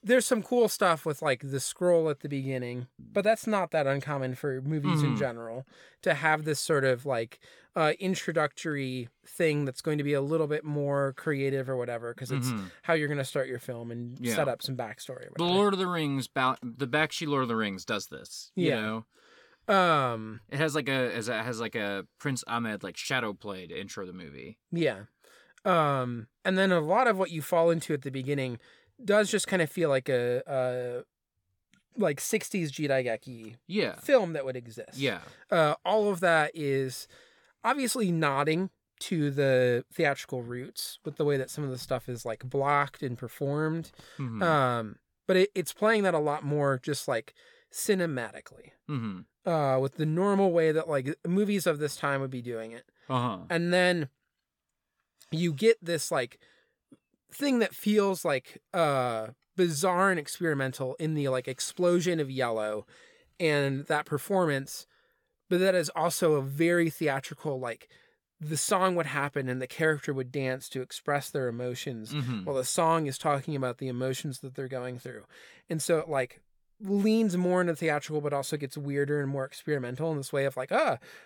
there's some cool stuff with like the scroll at the beginning, but that's not that uncommon for movies mm-hmm. in general to have this sort of like uh, introductory thing that's going to be a little bit more creative or whatever, because it's mm-hmm. how you're going to start your film and yeah. set up some backstory. The it. Lord of the Rings, ba- the Bakshi Lord of the Rings does this, you yeah. know? Um, it, has like a, it has like a Prince Ahmed like shadow play to intro the movie. Yeah. Um, and then a lot of what you fall into at the beginning. Does just kind of feel like a, a like sixties jidaigeki Geki yeah. film that would exist yeah uh, all of that is obviously nodding to the theatrical roots with the way that some of the stuff is like blocked and performed mm-hmm. um, but it, it's playing that a lot more just like cinematically mm-hmm. uh, with the normal way that like movies of this time would be doing it uh-huh. and then you get this like thing that feels like uh bizarre and experimental in the like explosion of yellow and that performance but that is also a very theatrical like the song would happen and the character would dance to express their emotions mm-hmm. while the song is talking about the emotions that they're going through and so it, like leans more into the theatrical but also gets weirder and more experimental in this way of like ah oh,